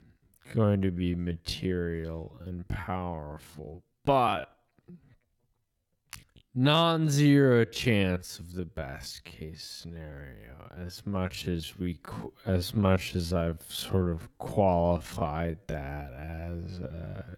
going to be material and powerful. But non-zero chance of the best case scenario. As much as we, as much as I've sort of qualified that as